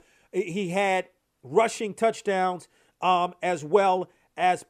He had rushing touchdowns um, as well as